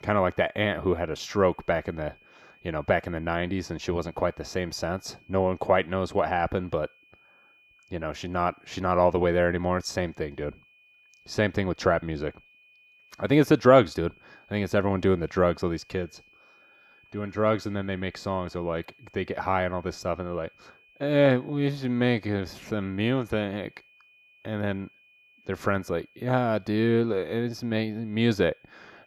Kind of like that aunt who had a stroke back in the, you know, back in the 90s, and she wasn't quite the same sense. No one quite knows what happened, but. You know she's not she not all the way there anymore. It's the same thing, dude. Same thing with trap music. I think it's the drugs, dude. I think it's everyone doing the drugs. All these kids doing drugs, and then they make songs or so like they get high and all this stuff, and they're like, eh, "We should make some music." And then their friends like, "Yeah, dude, it's make music."